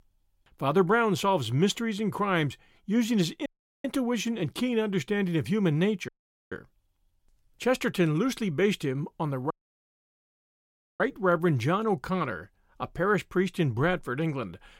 Father Brown solves mysteries and crimes using his intuition and keen understanding of human nature. Chesterton loosely based him on the Right Reverend John O'Connor, a parish priest in Bradford, England,